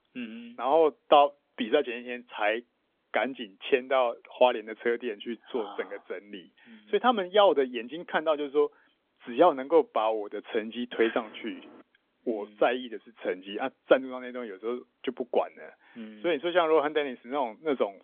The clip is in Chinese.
哼，然后到比赛前一天才赶紧迁到花莲的车店去做整个整理，啊嗯、所以他们要我的眼睛看到就是说，只要能够把我的成绩推上去，我在意的是成绩、嗯、啊，赞助商那东西有时候就不管了。嗯，所以你说像罗汉、丹尼斯那种那种，那種